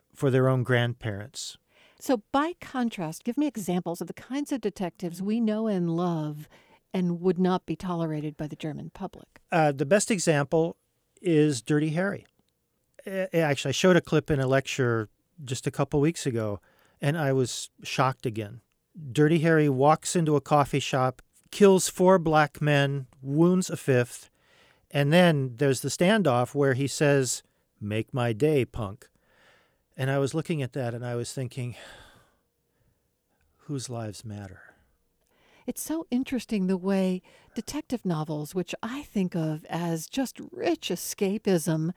for their own grandparents so, by contrast, give me examples of the kinds of detectives we know and love and would not be tolerated by the German public. Uh, the best example is Dirty Harry. Actually, I showed a clip in a lecture just a couple weeks ago, and I was shocked again. Dirty Harry walks into a coffee shop, kills four black men, wounds a fifth, and then there's the standoff where he says, Make my day, punk. And I was looking at that, and I was thinking, whose lives matter? It's so interesting the way detective novels, which I think of as just rich escapism,